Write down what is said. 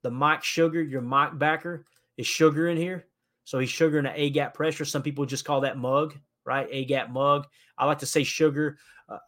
The mock sugar, your mock backer is sugar in here. So he's sugar in an A gap pressure. Some people just call that mug, right? A gap mug. I like to say sugar.